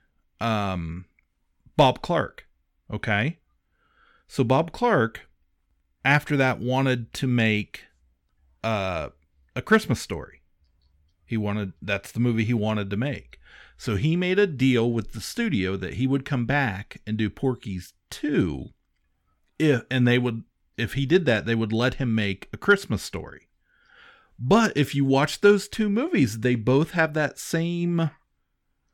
um, bob clark okay so bob clark after that wanted to make uh, a christmas story he wanted that's the movie he wanted to make so he made a deal with the studio that he would come back and do porky's two and they would if he did that they would let him make a christmas story but if you watch those two movies, they both have that same